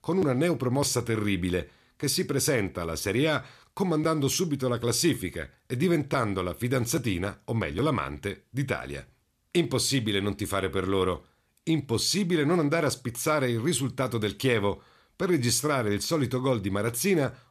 con una neopromossa terribile che si presenta alla Serie A comandando subito la classifica e diventando la fidanzatina, o meglio l'amante d'Italia. Impossibile non ti fare per loro. Impossibile non andare a spizzare il risultato del Chievo, per registrare il solito gol di Marazzina